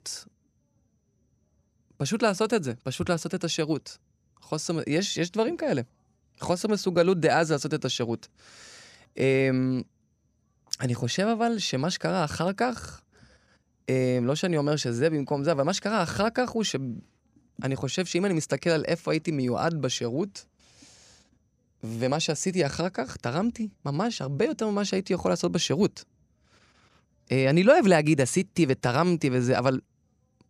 פשוט לעשות את זה, פשוט לעשות את השירות. חוסר, יש, יש דברים כאלה. חוסר מסוגלות דאז לעשות את השירות. Um, אני חושב אבל שמה שקרה אחר כך, um, לא שאני אומר שזה במקום זה, אבל מה שקרה אחר כך הוא שאני חושב שאם אני מסתכל על איפה הייתי מיועד בשירות, ומה שעשיתי אחר כך, תרמתי ממש, הרבה יותר ממה שהייתי יכול לעשות בשירות. Uh, אני לא אוהב להגיד עשיתי ותרמתי וזה, אבל...